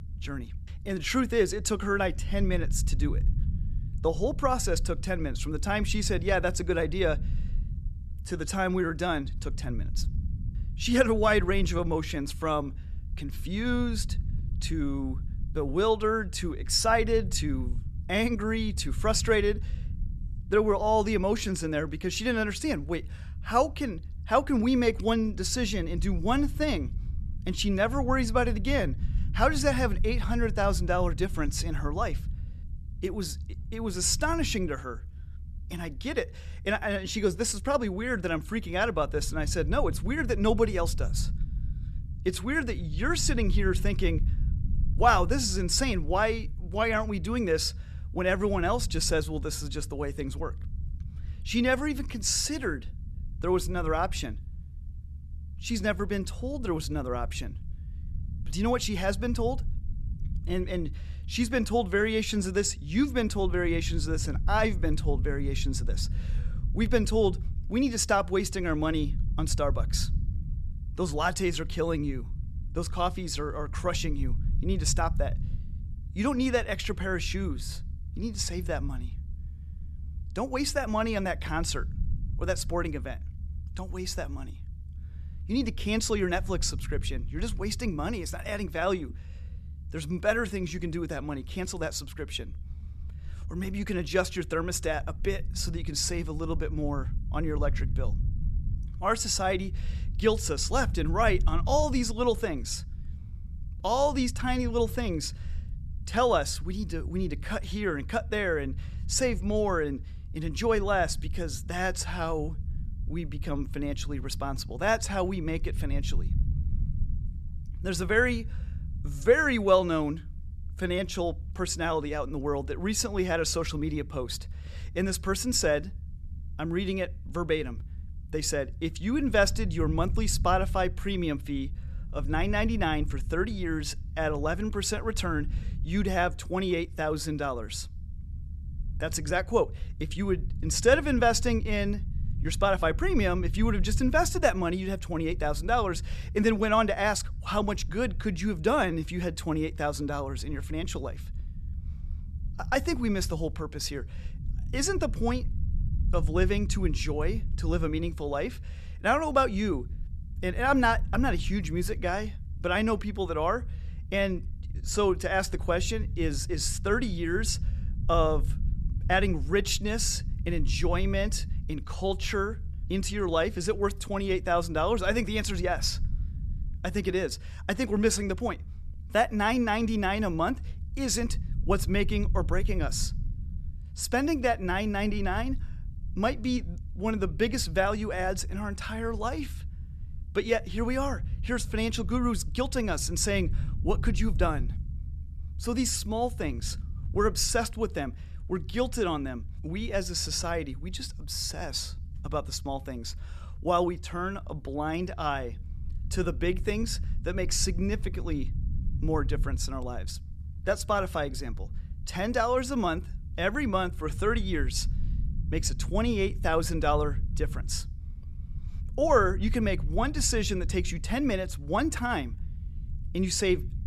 journey. And the truth is it took her and I 10 minutes to do it. The whole process took 10 minutes from the time she said, yeah, that's a good idea to the time we were done it took 10 minutes. She had a wide range of emotions from confused, too bewildered, too excited, too angry, too frustrated. There were all the emotions in there because she didn't understand. Wait, how can how can we make one decision and do one thing, and she never worries about it again? How does that have an eight hundred thousand dollar difference in her life? It was it was astonishing to her, and I get it. And, I, and she goes, "This is probably weird that I'm freaking out about this." And I said, "No, it's weird that nobody else does. It's weird that you're sitting here thinking." Wow, this is insane. Why, why aren't we doing this when everyone else just says, well, this is just the way things work? She never even considered there was another option. She's never been told there was another option. But do you know what she has been told? And, and she's been told variations of this, you've been told variations of this, and I've been told variations of this. We've been told we need to stop wasting our money on Starbucks, those lattes are killing you. Those coffees are, are crushing you. You need to stop that. You don't need that extra pair of shoes. You need to save that money. Don't waste that money on that concert or that sporting event. Don't waste that money. You need to cancel your Netflix subscription. You're just wasting money, it's not adding value. There's better things you can do with that money. Cancel that subscription. Or maybe you can adjust your thermostat a bit so that you can save a little bit more on your electric bill. Our society guilts us left and right on all these little things. All these tiny little things tell us we need to, we need to cut here and cut there and save more and, and enjoy less because that's how we become financially responsible. That's how we make it financially. There's a very, very well known financial personality out in the world that recently had a social media post. And this person said, I'm reading it verbatim they said if you invested your monthly spotify premium fee of $9.99 for 30 years at 11% return you'd have $28,000 that's exact quote if you would instead of investing in your spotify premium if you would have just invested that money you'd have $28,000 and then went on to ask how much good could you have done if you had $28,000 in your financial life i think we missed the whole purpose here isn't the point of living to enjoy to live a meaningful life. And I don't know about you, and, and I'm not I'm not a huge music guy, but I know people that are. And so to ask the question, is is 30 years of adding richness and enjoyment and culture into your life, is it worth 28000 dollars I think the answer is yes. I think it is. I think we're missing the point. That $9.99 a month isn't what's making or breaking us. Spending that $9.99 might be one of the biggest value adds in our entire life. But yet, here we are. Here's financial gurus guilting us and saying, What could you have done? So, these small things, we're obsessed with them. We're guilted on them. We as a society, we just obsess about the small things while we turn a blind eye to the big things that make significantly more difference in our lives. That Spotify example $10 a month, every month for 30 years makes a $28,000 difference. Or you can make one decision that takes you 10 minutes one time and you save